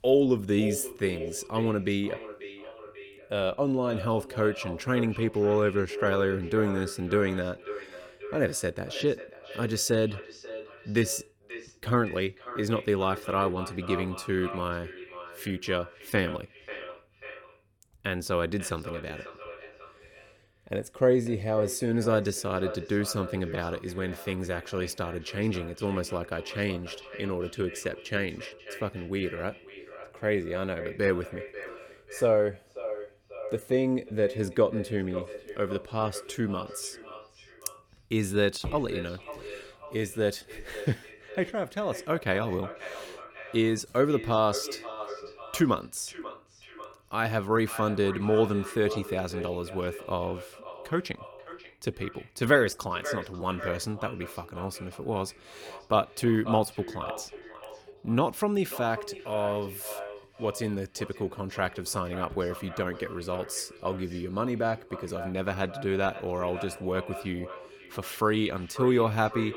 all of these things i want to be a, a online health coach and training people all over australia and doing this and doing that i never said that shit i just said this currently is not the life that i want to be giving to my future family and so i did something about it and it's crazy how as soon as I decided to do something about it is when things actually started changing. It's almost like I changed in order to accept change. It's fucking weird, right? It's crazy, I know, but bear with me. So the thing that has gotten to me over the past 2 months is that, I'll let you know, is that Hey Trav tell us. Okay, I will. Is over the past 2 months. I have refunded more than $30,000 worth of coaching to people, to various clients, not to one person. That would be fucking awesome if it was, but to multiple clients. Not from the fact of what's in the typical contract of signing up, where if you don't get results, I'll give you your money back because I've never had to do that or I'll just work with you for free until you're happy.